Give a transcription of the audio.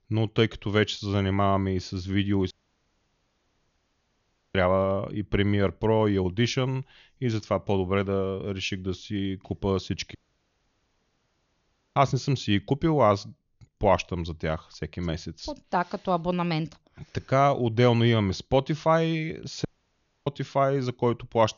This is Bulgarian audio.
Но тъй като вече се занимавам и с видео и с трябва и Premiere Pro и Audition и затова по-добре да реших да си купа всички Аз не съм си и купил, аз плащам за тях всеки месец. От така да, като абонамент. Така, отделно имаме Spotify, семейен Spotify, за който